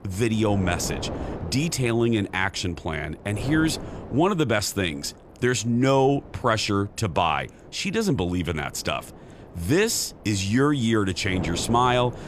video message detailing an action plan and here's one of the best things there's no pressure to buy. She doesn't believe in that stuff. This is your year to change your smile.